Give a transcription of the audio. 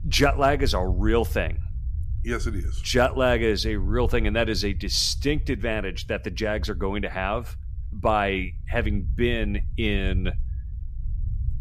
jet lag is a real thing Yes it is. Jet lag is a real thing and that is a distinct advantage that the Jags are going to have by having been in